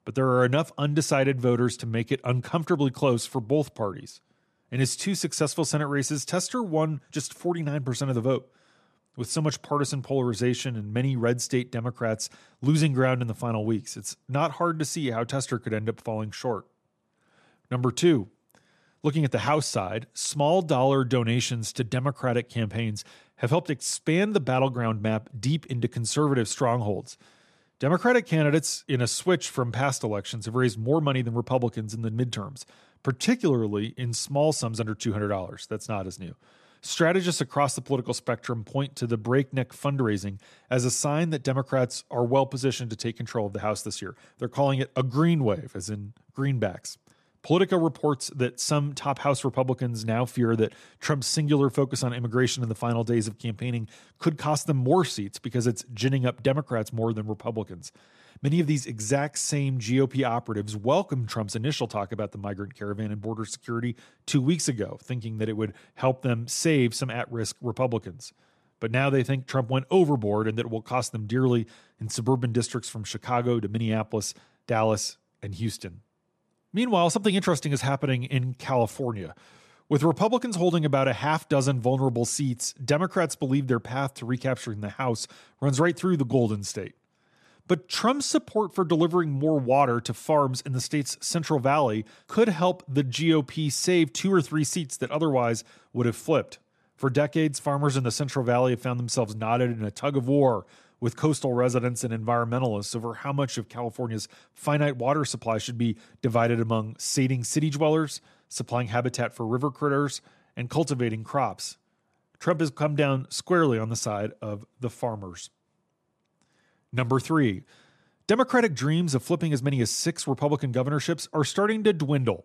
but there are enough undecided voters to make it uncomfortably close for both parties. In his two successful Senate races, Tester won just 49% of the vote. With so much partisan polarization and many red state Democrats losing ground in the final weeks, it's not hard to see how Tester could end up falling short. Number two. Looking at the House side, small dollar donations to Democratic campaigns have helped expand the battleground map deep into conservative strongholds. Democratic candidates, in a switch from past elections, have raised more money than Republicans in the midterms, particularly in small sums under $200. That's not as new. Strategists across the political spectrum point to the breakneck fundraising as a sign that Democrats are well positioned to take control of the House this year. They're calling it a green wave, as in greenbacks política reports that some top house republicans now fear that trump's singular focus on immigration in the final days of campaigning could cost them more seats because it's ginning up democrats more than republicans. many of these exact same gop operatives welcomed trump's initial talk about the migrant caravan and border security two weeks ago thinking that it would help them save some at-risk republicans but now they think trump went overboard and that it will cost them dearly in suburban districts from chicago to minneapolis dallas and houston. Meanwhile, something interesting is happening in California. With Republicans holding about a half dozen vulnerable seats, Democrats believe their path to recapturing the House runs right through the Golden State. But Trump's support for delivering more water to farms in the state's Central Valley could help the GOP save two or three seats that otherwise would have flipped. For decades, farmers in the Central Valley have found themselves knotted in a tug of war. With coastal residents and environmentalists over how much of California's finite water supply should be divided among sating city dwellers, supplying habitat for river critters, and cultivating crops. Trump has come down squarely on the side of the farmers. Number three Democratic dreams of flipping as many as six Republican governorships are starting to dwindle